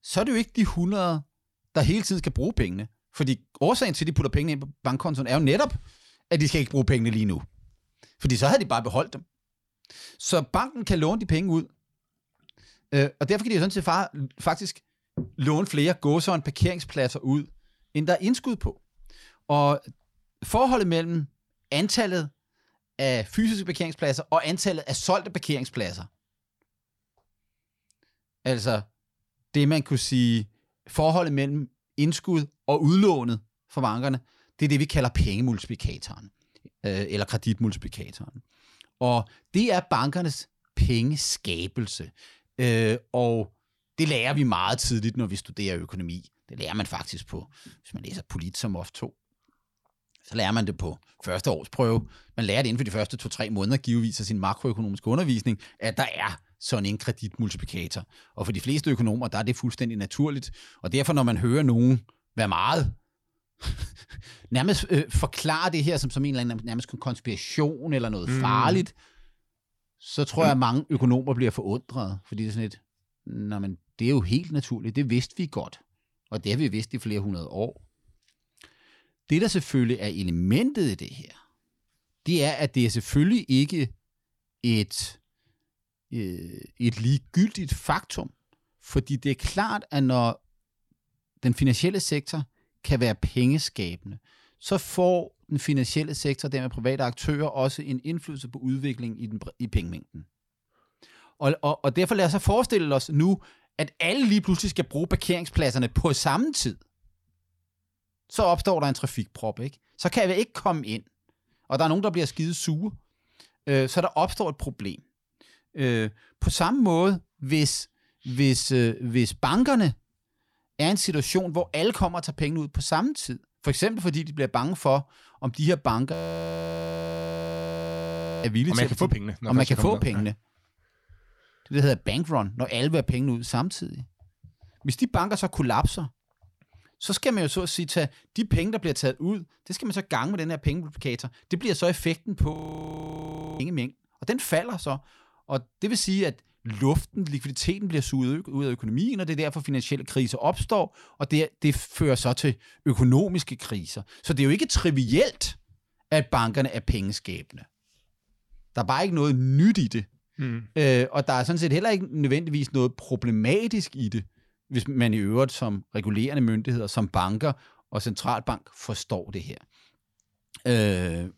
så er det jo ikke de 100, der hele tiden skal bruge pengene. Fordi årsagen til, at de putter penge ind på bankkontoen, er jo netop, at de skal ikke bruge pengene lige nu. Fordi så havde de bare beholdt dem. Så banken kan låne de penge ud. Øh, og derfor kan de jo sådan set faktisk lån flere gå så en parkeringspladser ud, end der er indskud på. Og forholdet mellem antallet af fysiske parkeringspladser og antallet af solgte parkeringspladser, altså det, man kunne sige, forholdet mellem indskud og udlånet for bankerne, det er det, vi kalder pengemultiplikatoren, øh, eller kreditmultiplikatoren. Og det er bankernes pengeskabelse. Øh, og det lærer vi meget tidligt, når vi studerer økonomi. Det lærer man faktisk på, hvis man læser polit som of to. Så lærer man det på første års prøve. Man lærer det inden for de første to-tre måneder, givetvis af sin makroøkonomiske undervisning, at der er sådan en kreditmultiplikator. Og for de fleste økonomer, der er det fuldstændig naturligt. Og derfor, når man hører nogen være meget, nærmest øh, forklare det her som, som en eller anden nærmest konspiration eller noget farligt, mm. så tror jeg, at mange økonomer bliver forundret. Fordi det er sådan et, når man det er jo helt naturligt. Det vidste vi godt. Og det har vi vidst i flere hundrede år. Det, der selvfølgelig er elementet i det her, det er, at det er selvfølgelig ikke et, et ligegyldigt faktum. Fordi det er klart, at når den finansielle sektor kan være pengeskabende, så får den finansielle sektor og dermed private aktører også en indflydelse på udviklingen i, i pengemængden. Og, og, og derfor lad os så forestille os nu, at alle lige pludselig skal bruge parkeringspladserne på samme tid, så opstår der en trafikprop, ikke? Så kan vi ikke komme ind, og der er nogen, der bliver skide sure, øh, så der opstår et problem. Øh, på samme måde, hvis, hvis, øh, hvis, bankerne er en situation, hvor alle kommer og tager penge ud på samme tid, for eksempel fordi de bliver bange for, om de her banker er villige til at få pengene. Og man kan få pengene. Så det hedder bankrun, når alle vil have pengene ud samtidig. Hvis de banker så kollapser, så skal man jo så at sige, at de penge, der bliver taget ud, det skal man så gange med den her penge Det bliver så effekten på, pengemængden, og den falder så. Og det vil sige, at luften, likviditeten bliver suget ud af økonomien, og det er derfor, at finansielle kriser opstår, og det, det fører så til økonomiske kriser. Så det er jo ikke trivielt, at bankerne er pengeskabende. Der er bare ikke noget nyt i det. Mm. Øh, og der er sådan set heller ikke nødvendigvis noget problematisk i det, hvis man i øvrigt som regulerende myndigheder, som banker og centralbank forstår det her.